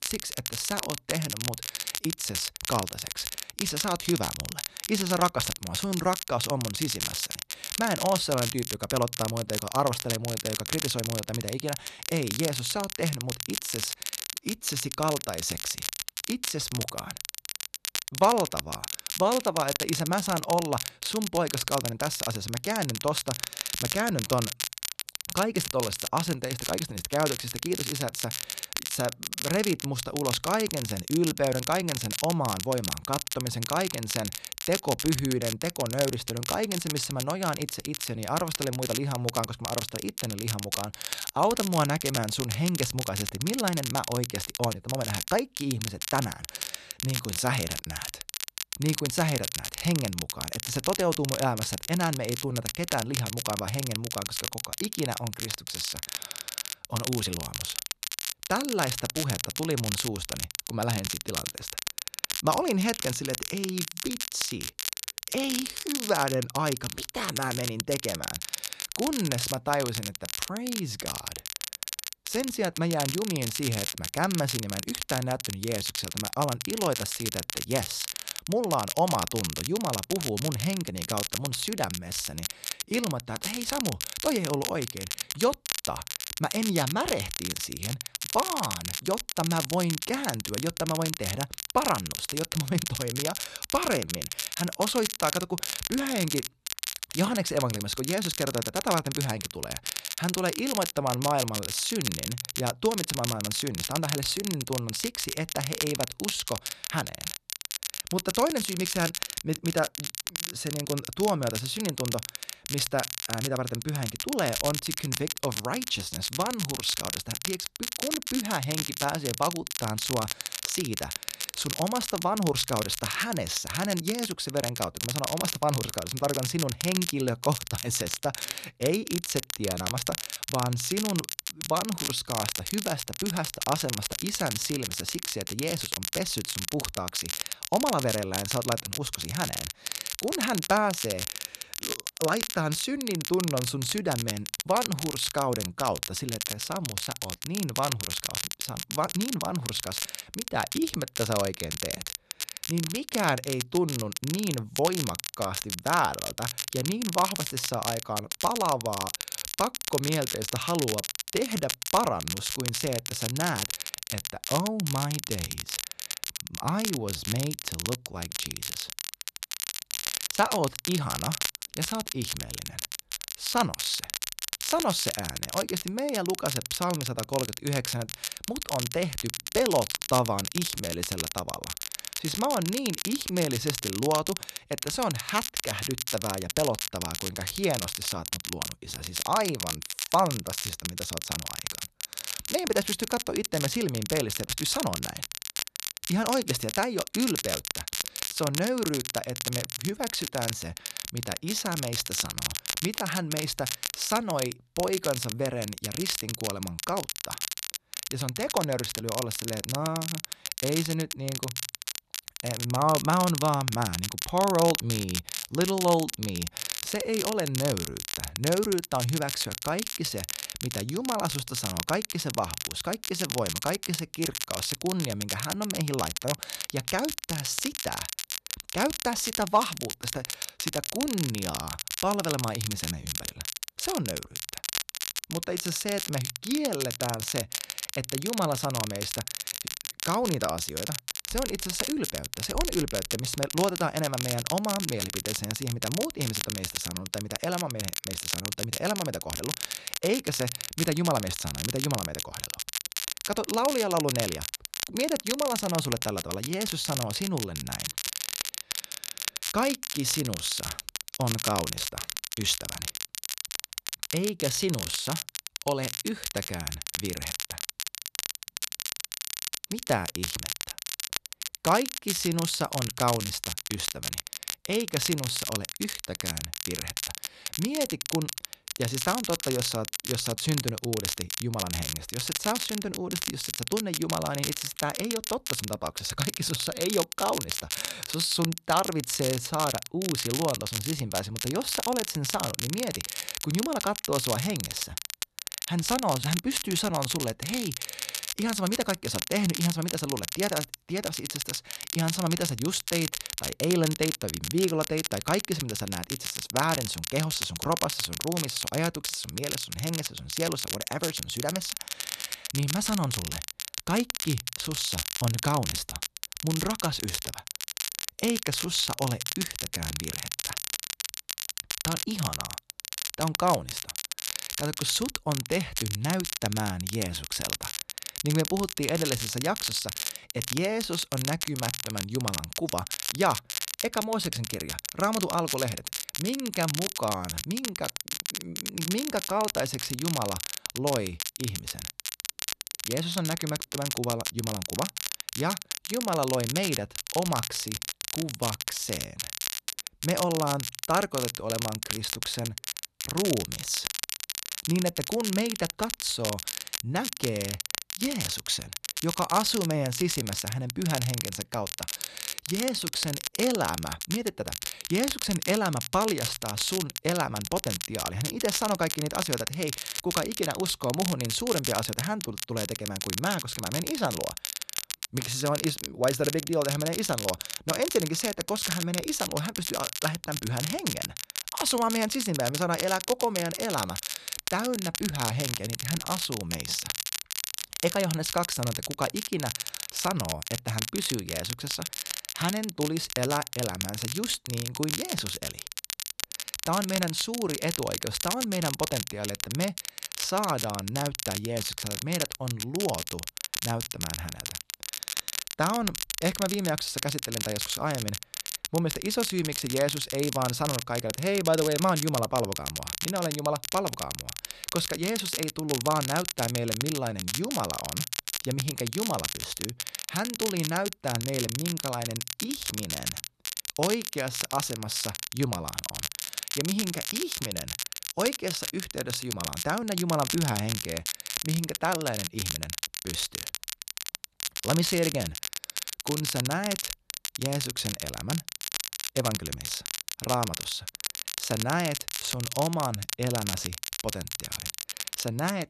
siksi, että sä oot oot tehnyt mut itses kaltaiseksi. Isä, sä oot hyvä mulle. Isä, sä rakastat mua. Sun rakkaus on mun sisimmässäni. Mä en oo sellainen tyyppi, joka pelottaa muita, joka arvostelee muita, joka kritisoi muita tai mitä ikinä. Ei, Jeesus, sä oot tehnyt mut itses, itsesi kaltaiseksi. Itses mukaan. Valtavaa. Valtavaa, että isä, mä saan olla sun poikas kaltainen tässä asiassa. Mä käännyn tosta, mä käännyn ton Kaikista tuollaisista asenteista, kaikista niistä käytöksistä. Kiitos isä, että sä, sä revit musta ulos kaiken sen ylpeyden, kaiken sen omaan voimaan kattomisen, kaiken sen tekopyhyyden, tekonöyristelyn, kaiken sen, missä mä nojaan itse itseni ja arvostelen muita lihan mukaan, koska mä arvostelen itteni lihan mukaan. Auta mua näkemään sun henkesmukaisesti, millainen mä oikeasti oon, että mä voin nähdä kaikki ihmiset tänään, niin kuin sä heidät näet. Niin kuin sä heidät näet hengen mukaan, että se toteutuu mun elämässä, että enää me ei tunneta ketään lihan mukaan, vaan hengen mukaan, koska koko ikinä on Kristuksessa, on uusi luomus. Tällaista puhetta tuli mun suustani, kun mä lähensin tilanteesta. Mä olin hetken silleen, että ei vitsi, ei hyvänen aika, mitä mä menin tekemään, kunnes mä tajusin, että praise God. Sen sijaan, että mä jään jumiin siihen, että mä kämmäsin ja mä en yhtään näyttänyt Jeesukselta, mä alan iloita siitä, että jes, mulla on oma tunto. Jumala puhuu mun henkeni kautta, mun sydämessäni, ilmoittaa, että hei Samu, toi ei ollut oikein, jotta mä en jää märehtiin siihen, vaan jotta mä voin kääntyä, jotta mä voin tehdä parannusta, jotta mä voin toimia paremmin. Hän osoittaa, kato kun pyhäjenkin... Johanneks evankeliumissa, kun Jeesus kertoo, että tätä varten pyhä tulee, hän tulee ilmoittamaan maailmalle synnin ja tuomitsemaan maailman synnistä, antaa heille synnin tunnon siksi, että he eivät usko häneen mutta toinen syy miksihan mitä se niin tuomiota se synnintunto, mistä ää, mitä varten pyhä tulee on to convict of righteousness vanhurskaudesta Tiedätkö, kun pyhä henki pääsee vakuuttamaan sua siitä sun omasta vanhurskaudesta hänessä hänen Jeesuksen veren kautta kun mä sanon omasta vanhurskaudesta mä tarkoitan sinun henkilökohtaisesta ei itse tienaamasta vaan sinun vanhurskaasta, hyvästä, pyhästä asemasta isän silmissä siksi, että Jeesus on pessyt sun puhtaaksi omalla verellään ja sä oot laittanut uskosi häneen. Kun hän pääsee laittamaan synnin tunnon sun sydämeen vanhurskauden kautta sille, että Samu, sä oot niin, sä on va- niin vanhurskas, mitä ihmettä sä oikein teet, niin mikään ei tunnu niin voimakkaasti väärältä ja niin vahvasti saa aikaan palavaa pakkomielteistä halua tehdä parannus kuin se, että sä näet, että oh my days, I was made to look like Jesus. Sä oot ihana ja sä oot ihmeellinen. Sano se. Sano se ääne. Oikeasti meidän Lukaset, psalmi 139, mut on tehty pelottavan ihmeellisellä tavalla. Siis mä oon niin ihmeellisesti luotu, että se on hätkähdyttävää ja pelottavaa, kuinka hienosti sä oot mut luonut, isä. Siis aivan fantastista, mitä sä oot sanonut aikaan. Meidän pitäisi pystyä katsoa itseemme silmiin peilistä ja pystyä sanoa näin. Ihan oikeasti, ja tämä ei ole ylpeyttä. Se on nöyryyttä, että me hyväksytään se, mitä isä meistä sanoo, mitä hän meistä sanoi poikansa veren ja ristin kuoleman kautta. Ja se on tekonöyristely olla silleen, että no, ei se nyt niin kuin Mä on vaan, mä niinku poor old me, little old me, se ei ole nöyryyttä. Nöyryyttä on hyväksyä kaikki se, mitä Jumalasusta sanoo, kaikki se vahvuus, kaikki se voima, kaikki se kirkkaus, se kunnia, minkä Hän on meihin laittanut, ja käyttää sitä, käyttää sitä vahvuutta, sitä, sitä kunniaa palvelemaan ihmisemme ympärillä. Se on nöyryyttä. Mutta itse asiassa se, että me kielletään se, että Jumala sanoo meistä kauniita asioita, se on itse asiassa ylpeyttä. Se on ylpeyttä, missä me luotetaan enemmän meidän omaan mielipiteeseen siihen, mitä muut ihmiset on meistä sanonut, tai mitä elämä meistä sanonut, tai mitä elämä meitä kohdellut, eikä se, mitä Jumala meistä sanoi, mitä Jumala meitä kohdellut. Kato, laulija neljä. Mietit, että Jumala sanoo sulle tällä tavalla, Jeesus sanoo sinulle näin. Kaikki sinussa on kaunista, ystäväni. Eikä sinussa ole yhtäkään virhettä. Mitä ihmettä? Kaikki sinussa on kaunista, ystäväni, eikä sinussa ole yhtäkään virhettä. Mieti, kun, ja siis tämä on totta, jos olet syntynyt uudesti Jumalan hengestä. Jos et saa syntynyt uudesti, jos et saa tunne Jumalaa, niin itse asiassa tämä ei ole totta sinun tapauksessa. Kaikki sinussa ei ole kaunista. Sus, sun tarvitsee saada uusi luonto, sun sisimpääsi, mutta jos sä olet sen saanut, niin mieti, kun Jumala katsoo sua hengessä. Hän, sanoo, hän pystyy sanomaan sulle, että hei, ihan sama mitä kaikkea sä oot tehnyt, ihan sama mitä sä luulet tietävä, tietäväsi itsestäsi, ihan sama mitä sä just teit, tai eilen teit, tai viime viikolla teit, tai kaikki se mitä sä näet itsessäsi väärin, sun kehossa, sun kropassa, sun ruumissa, sun ajatuksessa, sun mielessä, sun hengessä, sun sielussa, whatever sun sydämessä. Niin mä sanon sulle, kaikki sussa on kaunista, mun rakas ystävä, eikä sussa ole yhtäkään virhettä. Tämä on ihanaa, tämä on kaunista. Kato, kun sut on tehty näyttämään Jeesukselta. Niin kuin me puhuttiin edellisessä jaksossa, että Jeesus on näkymättömän Jumalan kuva ja Eka Mooseksen kirja, Raamatu alkulehdet, minkä mukaan, minkä, minkä, kaltaiseksi Jumala loi ihmisen. Jeesus on näkymättömän kuvalla Jumalan kuva ja Jumala loi meidät omaksi kuvakseen. Me ollaan tarkoitettu olemaan Kristuksen ruumis niin että kun meitä katsoo, näkee Jeesuksen, joka asuu meidän sisimmässä hänen pyhän henkensä kautta. Jeesuksen elämä, mieti tätä, Jeesuksen elämä paljastaa sun elämän potentiaali. Hän itse sanoi kaikki niitä asioita, että hei, kuka ikinä uskoo muuhun, niin suurempia asioita hän t- tulee tekemään kuin mä, koska mä menen isän luo. Miksi se on, why is that a big deal, että hän menee isän luo? No ensinnäkin se, että koska hän menee isän luo, hän pystyy lähettämään pyhän hengen asumaan meidän sisimpään. Me saadaan elää koko meidän elämä täynnä pyhää henkeä, niin hän asuu meissä. Eka Johannes 2 sanoo, että kuka ikinä sanoo, että hän pysyy Jeesuksessa, hänen tulisi elää elämänsä just niin kuin Jeesus eli. Tämä on meidän suuri etuoikeus, tämä on meidän potentiaali, että me saadaan näyttää Jeesukselle, että meidät on luotu näyttämään häneltä. Tämä on, ehkä mä viime jaksossa käsittelen tai joskus aiemmin, Mun mielestä iso syy, miksi Jeesus ei vaan sanonut kaikille, että hei, by the way, mä oon Jumala, palvokaa Minä olen Jumala, palvokaa Koska Jeesus ei tullut vaan näyttää meille, millainen Jumala on ja mihinkä Jumala pystyy. Hän tuli näyttää meille, minkälainen ihminen oikeassa asemassa Jumalaan on. Ja mihinkä ihminen oikeassa yhteydessä Jumalaan, täynnä Jumalan pyhää henkeä, mihinkä tällainen ihminen pystyy. Let me say Kun sä näet Jeesuksen elämän, Evankeliumissa, raamatussa, sä näet sun oman elämäsi potentiaalin. Sä